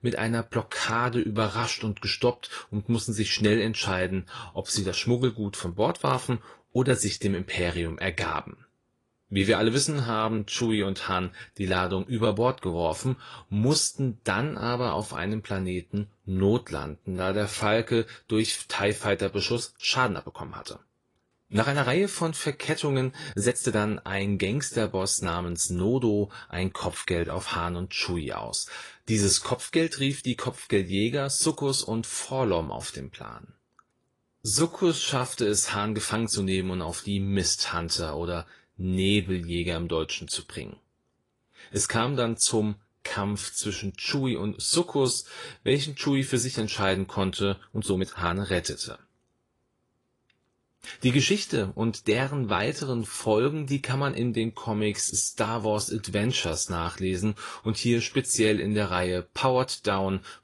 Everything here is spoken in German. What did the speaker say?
mit einer Blockade überrascht und gestoppt und mussten sich schnell entscheiden, ob sie das Schmuggelgut von Bord warfen oder sich dem Imperium ergaben. Wie wir alle wissen, haben Chewie und Han die Ladung über Bord geworfen, mussten dann aber auf einem Planeten notlanden, da der Falke durch TIE Fighter Beschuss Schaden abbekommen hatte. Nach einer Reihe von Verkettungen setzte dann ein Gangsterboss namens Nodo ein Kopfgeld auf Hahn und Tschui aus. Dieses Kopfgeld rief die Kopfgeldjäger Sukkus und Forlom auf den Plan. Sukkus schaffte es, Hahn gefangen zu nehmen und auf die Misthunter oder Nebeljäger im Deutschen zu bringen. Es kam dann zum Kampf zwischen Tschui und Sukkus, welchen Tschui für sich entscheiden konnte und somit Hahn rettete. Die Geschichte und deren weiteren Folgen, die kann man in den Comics Star Wars Adventures nachlesen und hier speziell in der Reihe Powered Down